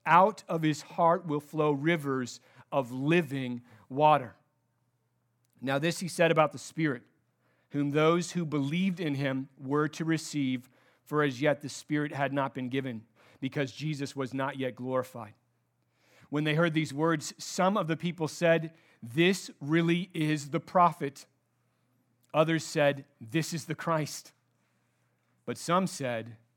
out of his heart will flow rivers of living water. Now, this he said about the Spirit, whom those who believed in him were to receive, for as yet the Spirit had not been given. Because Jesus was not yet glorified. When they heard these words, some of the people said, This really is the prophet. Others said, This is the Christ. But some said,